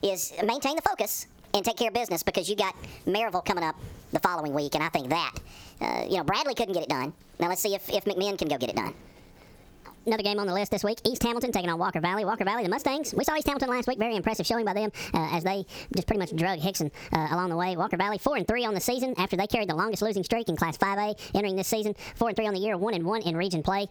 is maintain the focus and take care of business because you got Mariville coming up the following week and i think that uh, you know bradley couldn't get it done now let's see if if mcminn can go get it done another game on the list this week east hamilton taking on walker valley walker valley the mustangs we saw east hamilton last week very impressive showing by them uh, as they just pretty much drug hickson uh, along the way walker valley four and three on the season after they carried the longest losing streak in class five a entering this season four and three on the year one and one in region play